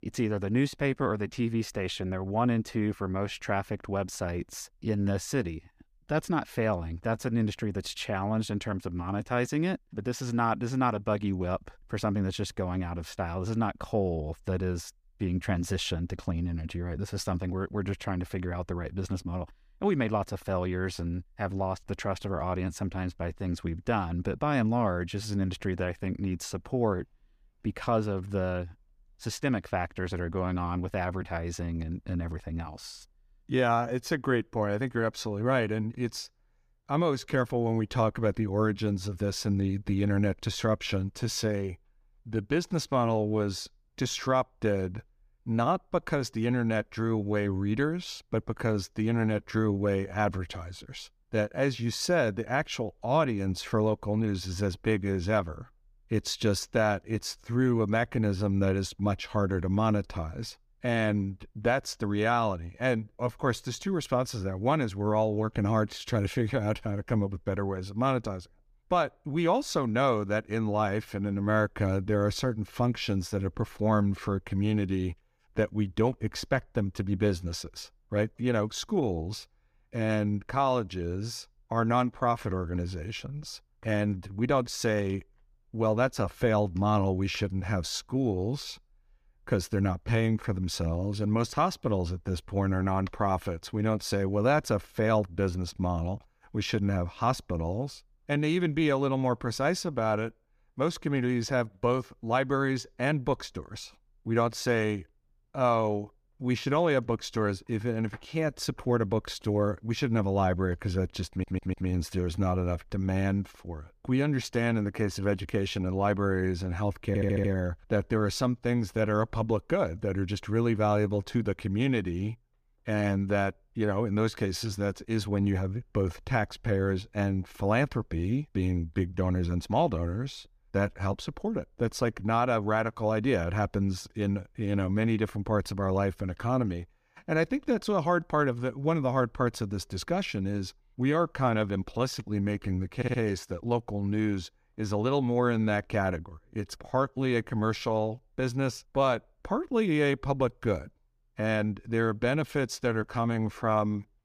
it's either the newspaper or the tv station they're one and two for most trafficked websites in the city that's not failing that's an industry that's challenged in terms of monetizing it but this is not this is not a buggy whip for something that's just going out of style this is not coal that is being transitioned to clean energy right this is something we're, we're just trying to figure out the right business model and we made lots of failures and have lost the trust of our audience sometimes by things we've done. But by and large, this is an industry that I think needs support because of the systemic factors that are going on with advertising and, and everything else. Yeah, it's a great point. I think you're absolutely right. And it's I'm always careful when we talk about the origins of this and the the internet disruption to say the business model was disrupted not because the internet drew away readers, but because the internet drew away advertisers. That as you said, the actual audience for local news is as big as ever. It's just that it's through a mechanism that is much harder to monetize. And that's the reality. And of course, there's two responses there. One is we're all working hard to try to figure out how to come up with better ways of monetizing. But we also know that in life and in America, there are certain functions that are performed for a community that we don't expect them to be businesses, right? You know, schools and colleges are nonprofit organizations. And we don't say, well, that's a failed model. We shouldn't have schools because they're not paying for themselves. And most hospitals at this point are nonprofits. We don't say, well, that's a failed business model. We shouldn't have hospitals. And to even be a little more precise about it, most communities have both libraries and bookstores. We don't say, oh we should only have bookstores if and if you can't support a bookstore we shouldn't have a library because that just means there's not enough demand for it we understand in the case of education and libraries and healthcare that there are some things that are a public good that are just really valuable to the community and that you know in those cases that is when you have both taxpayers and philanthropy being big donors and small donors that help support it. That's like not a radical idea. It happens in you know many different parts of our life and economy. And I think that's a hard part of the one of the hard parts of this discussion is we are kind of implicitly making the case that local news is a little more in that category. It's partly a commercial business, but partly a public good. And there are benefits that are coming from